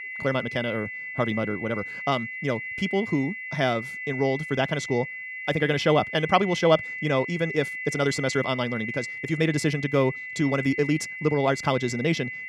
claremont mckenna, or harvey mudd, or whatever. Um, you know, people who have enrolled for that kind of school, i think are going to show up, and it probably will show up, you know, even if it's another semester of online learning, because if you've made a decision to go, to one of the elite liberal arts colleges in the nation